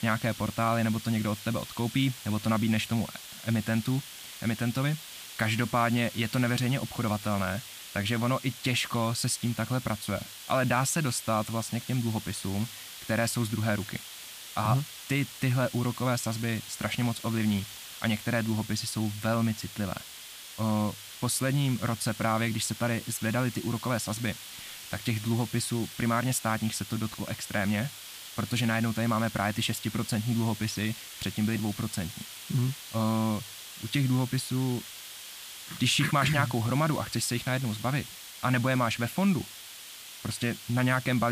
nějaké portály, nebo to někdo od tebe odkoupí, nebo to nabídneš tomu emitentu, emitentovi. Každopádně je to neveřejně obchodovatelné, takže ono i těžko se s tím takhle pracuje. Ale dá se dostat vlastně k těm dluhopisům, které jsou z druhé ruky. A ty tyhle úrokové sazby strašně moc ovlivní, a některé dluhopisy jsou velmi citlivé. O, v posledním roce právě, když se tady zvedaly ty úrokové sazby, tak těch dluhopisů, primárně státních, se to dotklo extrémně, protože najednou tady máme právě ty 6% dluhopisy, předtím byly 2%. Mm. O, u těch dluhopisů, když jich máš nějakou hromadu a chceš se jich najednou zbavit, a nebo je máš ve fondu, prostě na nějakém